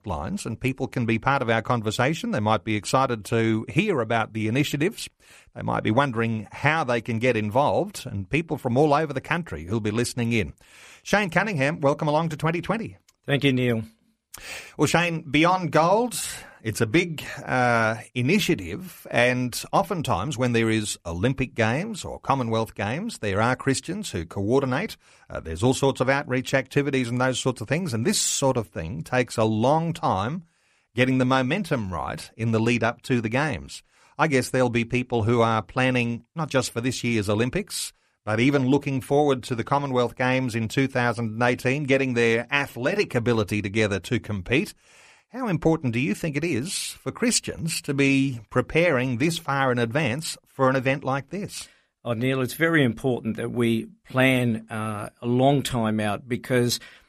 lines, and people can be part of our conversation. they might be excited to hear about the initiatives. they might be wondering how they can get involved, and people from all over the country who'll be listening in. shane cunningham, welcome along to 2020. thank you, neil. well, shane, beyond gold, it's a big uh, initiative, and oftentimes when there is olympic games or commonwealth games, there are christians who coordinate. Uh, there's all sorts of outreach activities and those sorts of things, and this sort of thing takes a long time, getting the momentum right in the lead-up to the games. i guess there'll be people who are planning not just for this year's olympics, but even looking forward to the commonwealth games in 2018, getting their athletic ability together to compete. How important do you think it is for Christians to be preparing this far in advance for an event like this? Oh, Neil, it's very important that we plan uh, a long time out because